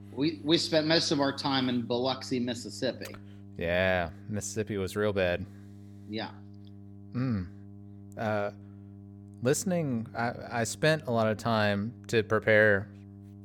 we, we spent most of our time in Biloxi Mississippi yeah Mississippi was real bad yeah hmm uh, listening i I spent a lot of time to prepare